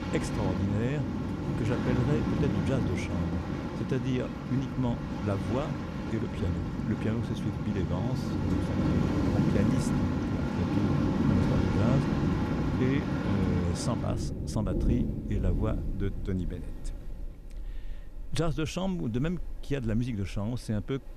extraordinaire que j'appellerais peut-être du jazz de chambre, c'est-à-dire uniquement la voix. Et le piano. Le piano, c'est celui de Bill Evans, euh, sans doute le plus grand pianiste depuis Art Tatum dans l'histoire du jazz, et euh, sans basse, sans batterie, et la voix de Tony Bennett. Jazz de chambre, de même qu'il y a de la musique de chambre, c'est un peu